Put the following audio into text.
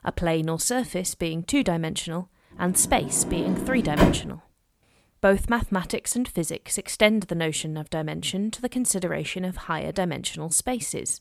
a plane or surface being two dimensional, and space being three dimensional. Both mathematics and physics extend the notion of dimension to the consideration of higher dimensional spaces.